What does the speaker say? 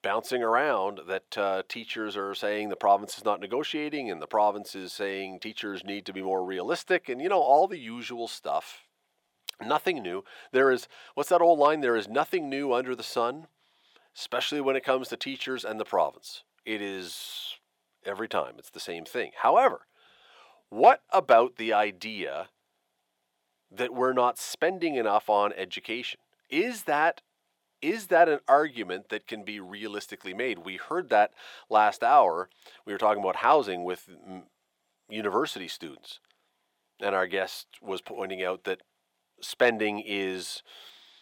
bouncing around that uh, teachers are saying the province is not negotiating and the province is saying teachers need to be more realistic and, you know, all the usual stuff. Nothing new. There is, what's that old line? There is nothing new under the sun. Especially when it comes to teachers and the province. It is every time it's the same thing. However, what about the idea that we're not spending enough on education? Is that, is that an argument that can be realistically made? We heard that last hour. We were talking about housing with university students, and our guest was pointing out that spending is